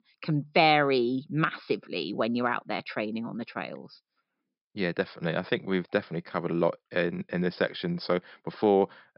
can vary massively when you're out there training on the trails. Yeah, definitely. I think we've definitely covered a lot in, in this section. So before